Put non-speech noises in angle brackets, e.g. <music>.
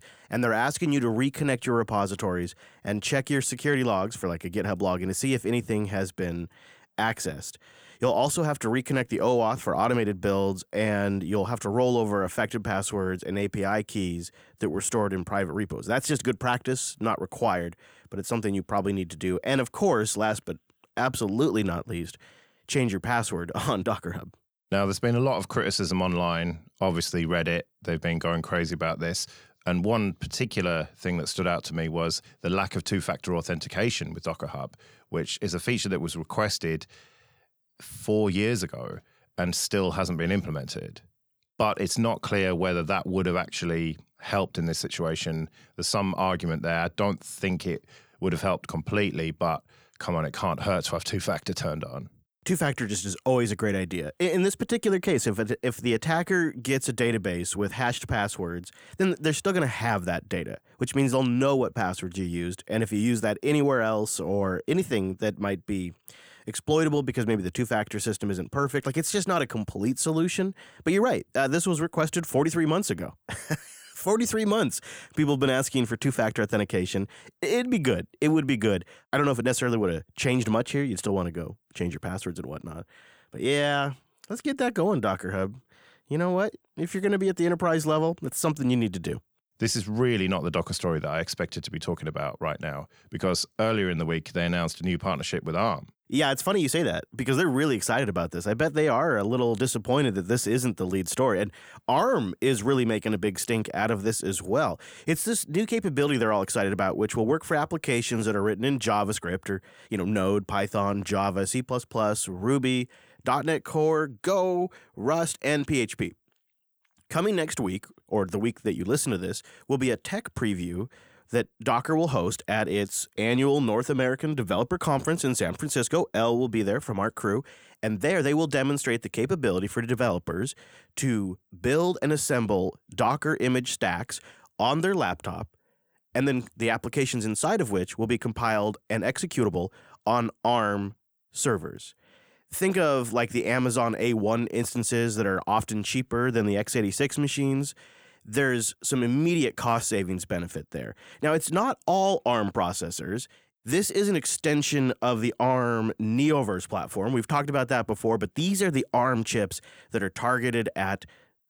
and they're asking you to reconnect your repositories and check your security logs for like a GitHub login to see if anything has been accessed. You'll also have to reconnect the OAuth for automated builds, and you'll have to roll over affected passwords and API keys that were stored in private repos. That's just good practice, not required, but it's something you probably need to do. And of course, last but absolutely not least, change your password on Docker Hub. Now, there's been a lot of criticism online, obviously, Reddit, they've been going crazy about this. And one particular thing that stood out to me was the lack of two factor authentication with Docker Hub, which is a feature that was requested. 4 years ago and still hasn't been implemented. But it's not clear whether that would have actually helped in this situation. There's some argument there. I don't think it would have helped completely, but come on, it can't hurt to have two factor turned on. Two factor just is always a great idea. In this particular case, if it, if the attacker gets a database with hashed passwords, then they're still going to have that data, which means they'll know what passwords you used and if you use that anywhere else or anything that might be Exploitable because maybe the two factor system isn't perfect. Like it's just not a complete solution. But you're right. Uh, this was requested 43 months ago. <laughs> 43 months. People have been asking for two factor authentication. It'd be good. It would be good. I don't know if it necessarily would have changed much here. You'd still want to go change your passwords and whatnot. But yeah, let's get that going, Docker Hub. You know what? If you're going to be at the enterprise level, that's something you need to do. This is really not the Docker story that I expected to be talking about right now because earlier in the week they announced a new partnership with ARM. Yeah, it's funny you say that because they're really excited about this. I bet they are a little disappointed that this isn't the lead story and ARM is really making a big stink out of this as well. It's this new capability they're all excited about which will work for applications that are written in JavaScript or you know Node, Python, Java, C++, Ruby, .NET Core, Go, Rust and PHP. Coming next week or the week that you listen to this, will be a tech preview that Docker will host at its annual North American Developer Conference in San Francisco. L will be there from our crew, and there they will demonstrate the capability for developers to build and assemble Docker image stacks on their laptop and then the applications inside of which will be compiled and executable on ARM servers. Think of like the Amazon A1 instances that are often cheaper than the x86 machines. There's some immediate cost savings benefit there. Now, it's not all ARM processors. This is an extension of the ARM Neoverse platform. We've talked about that before, but these are the ARM chips that are targeted at.